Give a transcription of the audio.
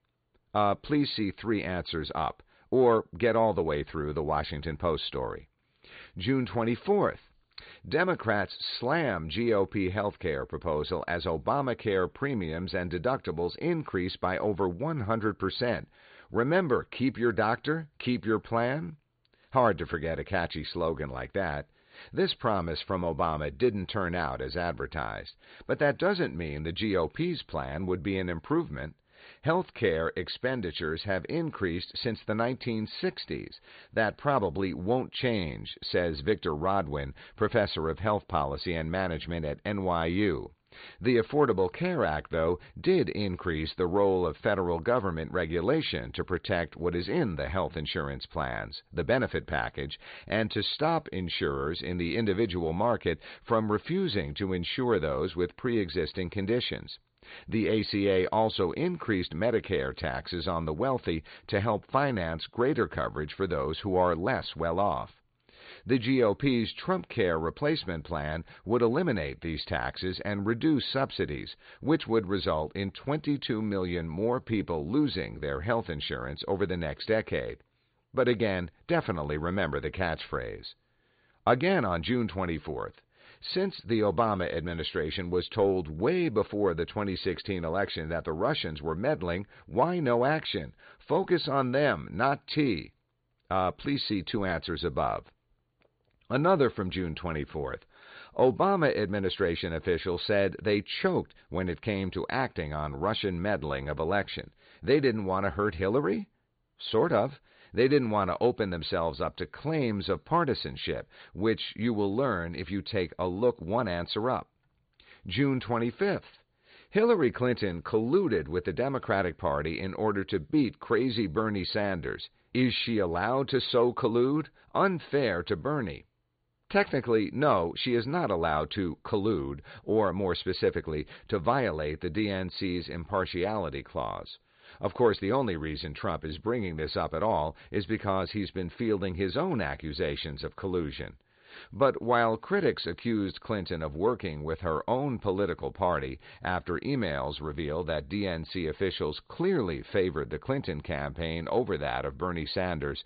Uh please see 3 answers up. Or get all the way through the Washington Post story. June 24th, Democrats slam GOP health care proposal as Obamacare premiums and deductibles increase by over 100%. Remember, keep your doctor, keep your plan. Hard to forget a catchy slogan like that. This promise from Obama didn't turn out as advertised, but that doesn't mean the GOP's plan would be an improvement. Health care expenditures have increased since the 1960s. That probably won't change, says Victor Rodwin, professor of health policy and management at NYU. The Affordable Care Act, though, did increase the role of federal government regulation to protect what is in the health insurance plans, the benefit package, and to stop insurers in the individual market from refusing to insure those with preexisting conditions. The ACA also increased Medicare taxes on the wealthy to help finance greater coverage for those who are less well off. The GOP's Trump Care replacement plan would eliminate these taxes and reduce subsidies, which would result in 22 million more people losing their health insurance over the next decade. But again, definitely remember the catchphrase. Again on June 24th, since the Obama administration was told way before the 2016 election that the Russians were meddling, why no action? Focus on them, not T. Uh, please see two answers above. Another from June 24th Obama administration officials said they choked when it came to acting on Russian meddling of election. They didn't want to hurt Hillary? Sort of. They didn't want to open themselves up to claims of partisanship, which you will learn if you take a look one answer up. June 25th. Hillary Clinton colluded with the Democratic Party in order to beat crazy Bernie Sanders. Is she allowed to so collude? Unfair to Bernie. Technically, no, she is not allowed to collude, or more specifically, to violate the DNC's impartiality clause. Of course, the only reason Trump is bringing this up at all is because he's been fielding his own accusations of collusion. But while critics accused Clinton of working with her own political party after emails revealed that DNC officials clearly favored the Clinton campaign over that of Bernie Sanders,